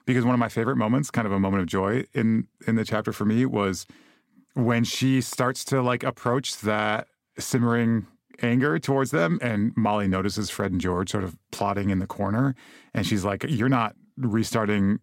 because one of my favorite moments, kind of a moment of joy in in the chapter for me, was when she starts to like approach that simmering anger towards them, and Molly notices Fred and George sort of plotting in the corner, and she's like, "You're not restarting